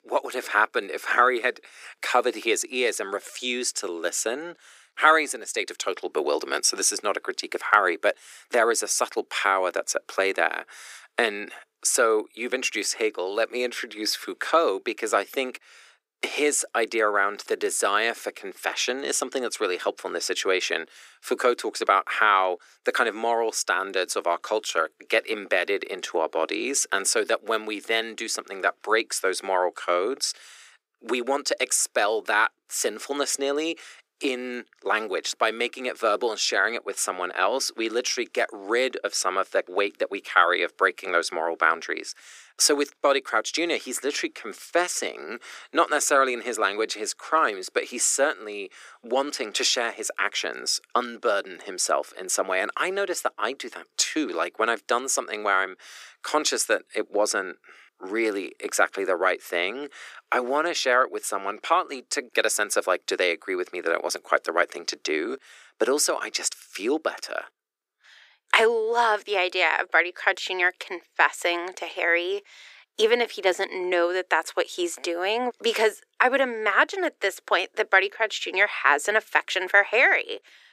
what would have happened if Harry had covered his ears and refused to listen. Harry's in a state of total bewilderment. So this is not a critique of Harry, but there is a subtle power that's at play there. And so you've introduced Hegel, let me introduce Foucault because I think his idea around the desire for confession is something that's really helpful in this situation. Foucault talks about how the kind of moral standards of our culture get embedded into our bodies and so that when we then do something that breaks those moral codes, we want to expel that sinfulness nearly in language by making it verbal and sharing it with someone else we literally get rid of some of the weight that we carry of breaking those moral boundaries so with body crouch junior he's literally confessing not necessarily in his language his crimes but he's certainly wanting to share his actions unburden himself in some way and i noticed that i do that too like when i've done something where i'm conscious that it wasn't really exactly the right thing I want to share it with someone, partly to get a sense of, like, do they agree with me that it wasn't quite the right thing to do? But also, I just feel better. I love the idea of Barty Crudge Jr. confessing to Harry, even if he doesn't know that that's what he's doing, because I would imagine at this point that Barty Crudge Jr. has an affection for Harry.